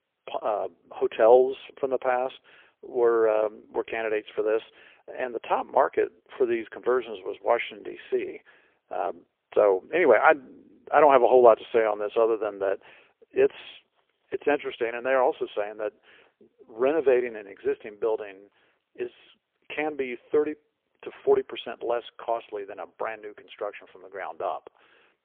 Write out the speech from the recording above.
uh, hotels from the past were um, were candidates for this. And the top market for these conversions was Washington D.C. Um, so anyway, I I don't have a whole lot to say on this other than that it's it's interesting and they're also saying that renovating an existing building is can be thirty to forty percent less costly than a brand new construction from the ground up.